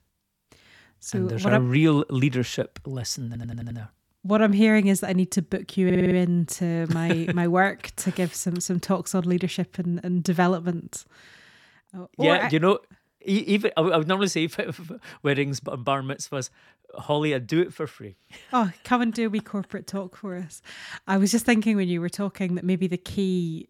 So and there's what a I'm... real leadership lesson there. What I'm hearing is that I need to book you into my my work to give some some talks on leadership and, and development. Oh, yeah, you I, know, even I would normally say weddings but bar was Holly, I'd do it for free. Oh, come and do a wee corporate talk for us. I was just thinking when you were talking that maybe the key uh,